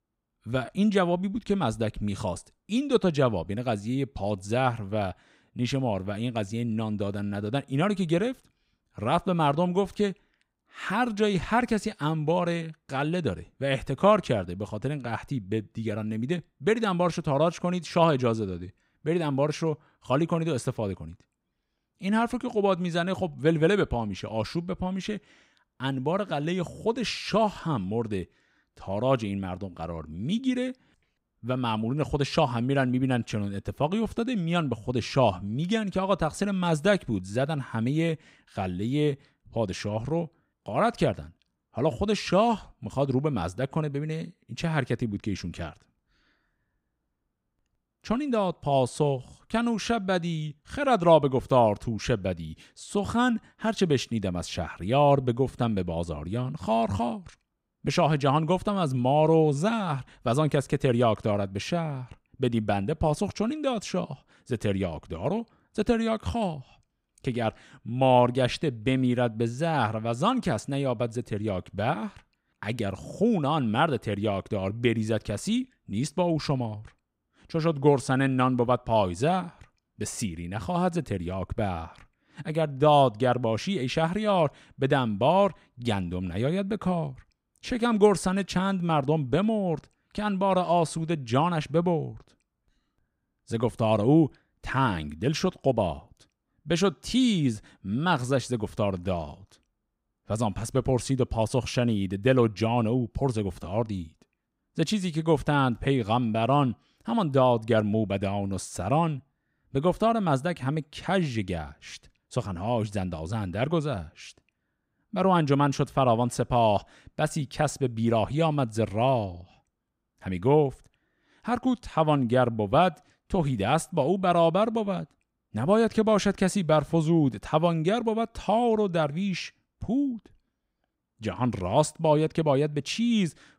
و این جوابی بود که مزدک میخواست این دوتا جواب یعنی قضیه پادزهر و نیشمار و این قضیه نان دادن ندادن اینا رو که گرفت رفت به مردم گفت که هر جایی هر کسی انبار قله داره و احتکار کرده به خاطر این قحطی به دیگران نمیده برید رو تاراج کنید شاه اجازه داده برید انبارش رو خالی کنید و استفاده کنید این حرف رو که قباد میزنه خب ولوله به پا میشه آشوب به پا میشه انبار قله خود شاه هم مورد تاراج این مردم قرار میگیره و معمولین خود شاه هم میرن میبینن چنون اتفاقی افتاده میان به خود شاه میگن که آقا تقصیر مزدک بود زدن همه قله پادشاه رو قارت کردن حالا خود شاه میخواد رو به مزدک کنه ببینه این چه حرکتی بود که ایشون کرد چون این داد پاسخ کنوشب بدی خرد را به گفتار توشه بدی سخن هرچه بشنیدم از شهریار به گفتم به بازاریان خار خار به شاه جهان گفتم از مار و زهر و از آن کس که تریاک دارد به شهر بدی بنده پاسخ چون این داد شاه ز تریاک دار و ز تریاک خواه که گر مار گشته بمیرد به زهر و از آن کس نیابد ز تریاک بهر اگر خون آن مرد تریاک دار بریزد کسی نیست با او شمار چو شد گرسنه نان بابد پای به سیری نخواهد ز تریاک بر اگر دادگر باشی ای شهریار به دنبار گندم نیاید به کار شکم گرسنه چند مردم بمرد که انبار آسوده جانش ببرد ز گفتار او تنگ دل شد قباد شد تیز مغزش ز گفتار داد و آن پس بپرسید و پاسخ شنید دل و جان او پر ز گفتار دید ز چیزی که گفتند پیغمبران همان دادگر موبدان و سران به گفتار مزدک همه کژ گشت سخنهاش زندازه اندر گذشت برو انجمن شد فراوان سپاه بسی کسب بیراهی آمد ز راه همی گفت هر کو توانگر بود توحید است با او برابر بود نباید که باشد کسی برفزود توانگر بود تار و درویش پود جهان راست باید که باید به چیز